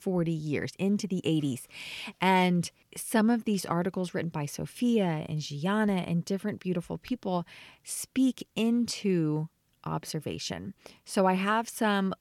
40 years into the 80s. And some of these articles written by Sophia and Gianna and different beautiful people speak into observation. So I have some